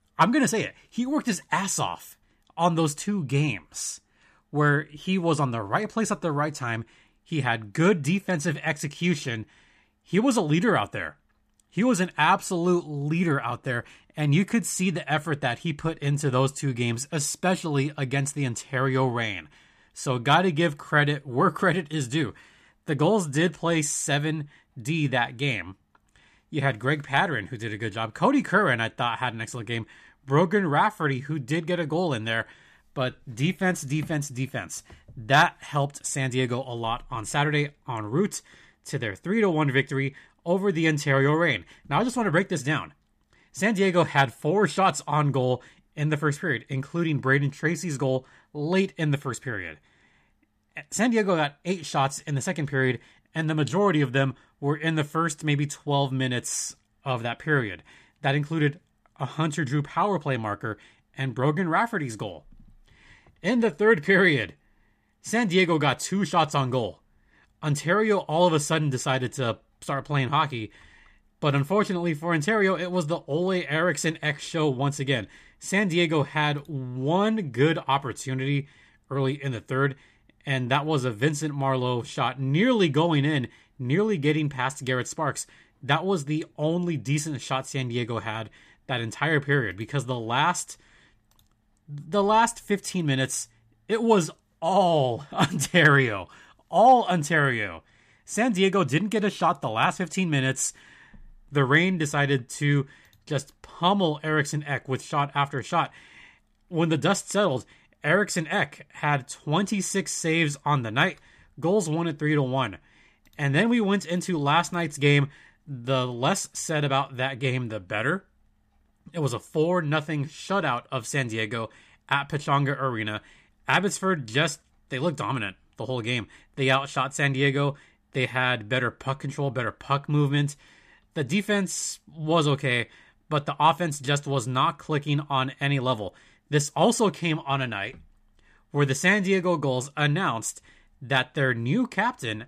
I'm going to say it, he worked his ass off on those two games. Where he was on the right place at the right time. He had good defensive execution. He was a leader out there. He was an absolute leader out there. And you could see the effort that he put into those two games, especially against the Ontario Reign. So, gotta give credit where credit is due. The goals did play 7D that game. You had Greg Pattern, who did a good job. Cody Curran, I thought, had an excellent game. Brogan Rafferty, who did get a goal in there. But defense, defense, defense. That helped San Diego a lot on Saturday, en route to their 3 1 victory over the Ontario Reign. Now, I just want to break this down. San Diego had four shots on goal in the first period, including Braden Tracy's goal late in the first period. San Diego got eight shots in the second period, and the majority of them were in the first maybe 12 minutes of that period. That included a Hunter Drew power play marker and Brogan Rafferty's goal. In the third period, San Diego got two shots on goal. Ontario all of a sudden decided to start playing hockey, but unfortunately for Ontario, it was the Ole Erickson X show once again. San Diego had one good opportunity early in the third, and that was a Vincent Marlowe shot nearly going in, nearly getting past Garrett Sparks. That was the only decent shot San Diego had that entire period because the last the last fifteen minutes, it was all Ontario. All Ontario. San Diego didn't get a shot the last fifteen minutes. The rain decided to just pummel Erickson Eck with shot after shot. When the dust settled, Erickson Eck had twenty six saves on the night, goals won at three to one. And then we went into last night's game. The less said about that game the better. It was a 4 0 shutout of San Diego at Pachanga Arena. Abbotsford just, they looked dominant the whole game. They outshot San Diego. They had better puck control, better puck movement. The defense was okay, but the offense just was not clicking on any level. This also came on a night where the San Diego Goals announced that their new captain,